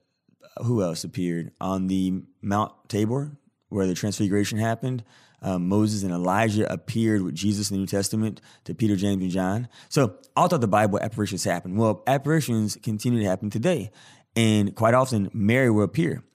who else appeared? On the Mount Tabor where the transfiguration happened. Uh, Moses and Elijah appeared with Jesus in the New Testament to Peter, James, and John. So, all thought the Bible apparitions happened. Well, apparitions continue to happen today, and quite often Mary will appear.